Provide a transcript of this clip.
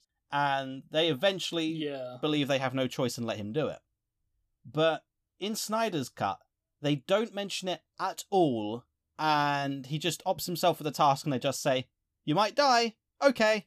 And they eventually yeah. believe they have no choice and let him do it. But in Snyder's cut, they don't mention it at all, and he just opts himself for the task. And they just say, "You might die. Okay.